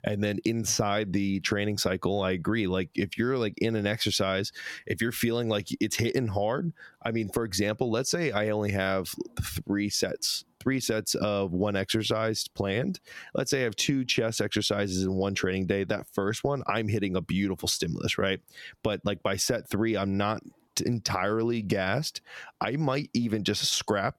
and then inside the training cycle i agree like if you're like in an exercise if you're feeling like it's hitting hard i mean for example let's say i only have three sets Three sets of one exercise planned. Let's say I have two chest exercises in one training day. That first one, I'm hitting a beautiful stimulus, right? But like by set three, I'm not entirely gassed. I might even just scrap